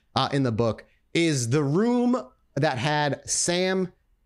uh in the book is the room that had Sam